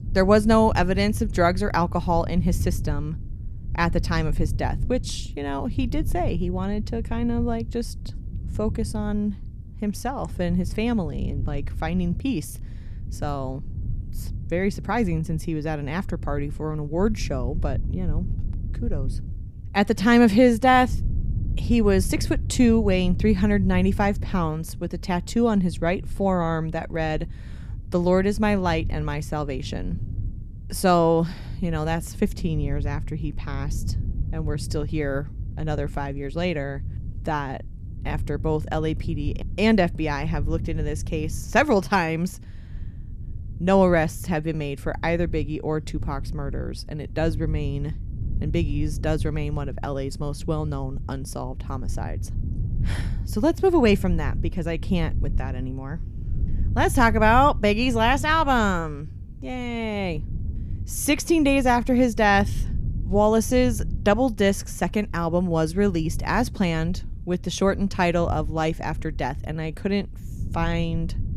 there was no evidence of drugs or alcohol in his system at the time of his death, which, you know, he did say he wanted to kind of like just focus on himself and his family and like finding peace so it's very surprising since he was at an after party for an award show but you know kudos. at the time of his death he was six foot two weighing three hundred ninety five pounds with a tattoo on his right forearm that read the lord is my light and my salvation so you know that's fifteen years after he passed and we're still here another five years later that. After both LAPD and FBI have looked into this case several times, no arrests have been made for either Biggie or Tupac's murders. And it does remain, and Biggie's does remain one of LA's most well known unsolved homicides. So let's move away from that because I can't with that anymore. Let's talk about Biggie's last album. Yay. 16 days after his death, Wallace's double disc second album was released as planned. With the shortened title of Life After Death. And I couldn't find